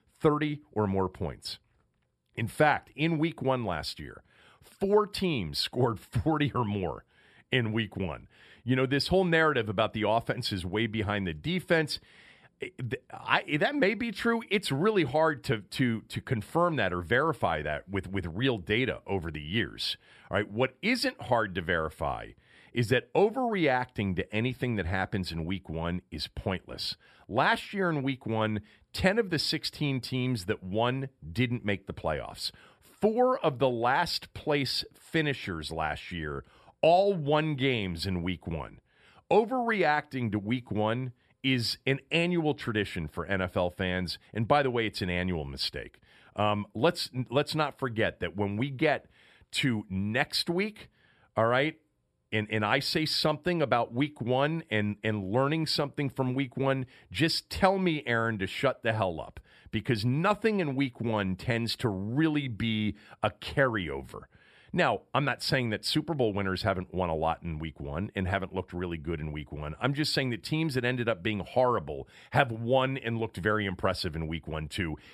30 or more points. In fact, in week one last year, four teams scored 40 or more in week 1. You know, this whole narrative about the offense is way behind the defense, I, I, that may be true. It's really hard to to to confirm that or verify that with with real data over the years. All right, what isn't hard to verify is that overreacting to anything that happens in week 1 is pointless. Last year in week 1, 10 of the 16 teams that won didn't make the playoffs. Four of the last place finishers last year all one games in week one overreacting to week one is an annual tradition for nfl fans and by the way it's an annual mistake um, let's, let's not forget that when we get to next week all right and, and i say something about week one and and learning something from week one just tell me aaron to shut the hell up because nothing in week one tends to really be a carryover now, I'm not saying that Super Bowl winners haven't won a lot in week one and haven't looked really good in week one. I'm just saying that teams that ended up being horrible have won and looked very impressive in week one, too.